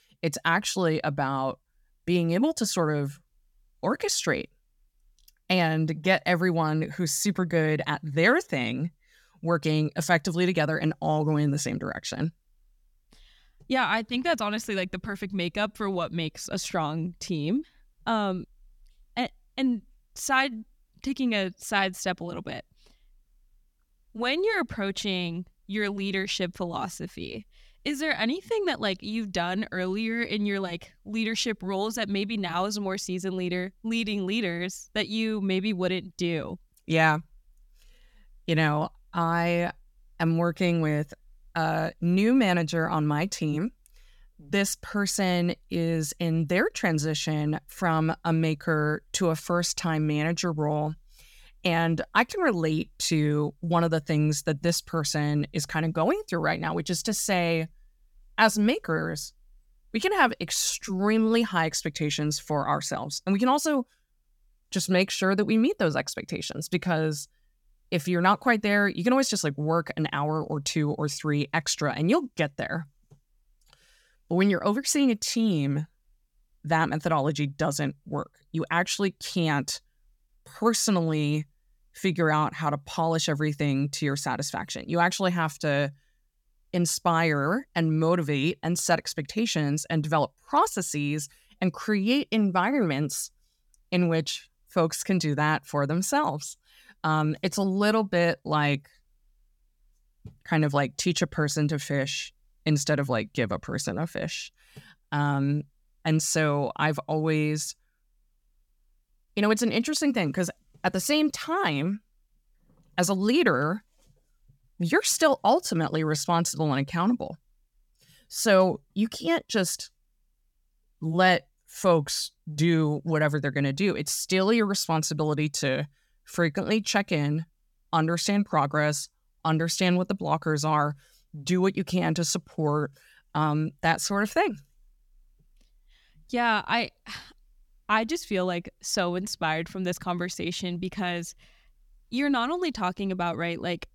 It's actually about being able to sort of orchestrate and get everyone who's super good at their thing working effectively together and all going in the same direction yeah i think that's honestly like the perfect makeup for what makes a strong team um, and, and side taking a side step a little bit when you're approaching your leadership philosophy is there anything that like you've done earlier in your like leadership roles that maybe now is a more seasoned leader, leading leaders that you maybe wouldn't do? Yeah. You know, I am working with a new manager on my team. This person is in their transition from a maker to a first-time manager role. And I can relate to one of the things that this person is kind of going through right now, which is to say, as makers, we can have extremely high expectations for ourselves. And we can also just make sure that we meet those expectations because if you're not quite there, you can always just like work an hour or two or three extra and you'll get there. But when you're overseeing a team, that methodology doesn't work. You actually can't personally figure out how to polish everything to your satisfaction. You actually have to. Inspire and motivate and set expectations and develop processes and create environments in which folks can do that for themselves. Um, it's a little bit like kind of like teach a person to fish instead of like give a person a fish. Um, and so I've always, you know, it's an interesting thing because at the same time, as a leader, you're still ultimately responsible and accountable. So you can't just let folks do whatever they're gonna do. It's still your responsibility to frequently check in, understand progress, understand what the blockers are, do what you can to support um, that sort of thing. Yeah, I I just feel like so inspired from this conversation because you're not only talking about right like